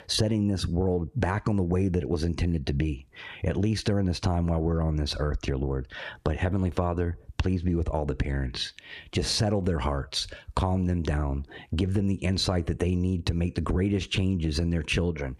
setting this world back on the way that it was intended to be, at least during this time while we're on this earth, dear Lord. But Heavenly Father, please be with all the parents. Just settle their hearts, calm them down, give them the insight that they need to make the greatest changes in their children,